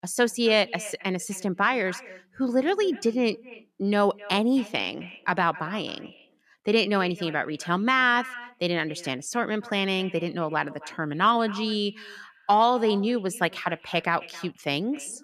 associate and assistant buyers who literally didn't know anything about buying they didn't know anything about retail math they didn't understand assortment planning they didn't know a lot of the terminology all they knew was like how to pick out cute things